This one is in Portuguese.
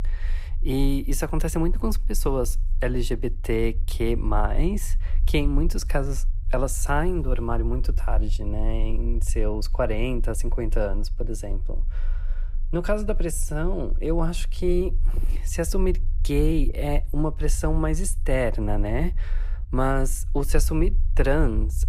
E isso acontece muito com as pessoas LGBTQ+, que em muitos casos elas saem do armário muito tarde, né? em seus 40, 50 anos, por exemplo. No caso da pressão, eu acho que se assumir gay é uma pressão mais externa, né? Mas o se assumir trans